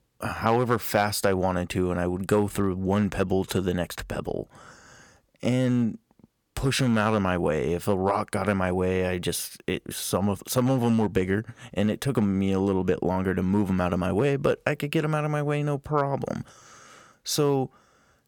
however fast I wanted to, and I would go through one pebble to the next pebble. And Push them out of my way. If a rock got in my way, I just it. Some of some of them were bigger, and it took me a little bit longer to move them out of my way. But I could get them out of my way no problem. So